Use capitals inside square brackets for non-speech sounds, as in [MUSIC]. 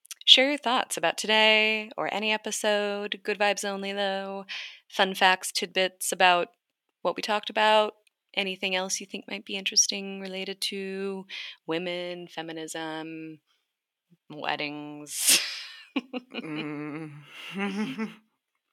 share your thoughts about today or any episode. good vibes only, though. fun facts, tidbits about what we talked about, anything else you think might be interesting related to women, feminism, weddings. [LAUGHS] mm. [LAUGHS]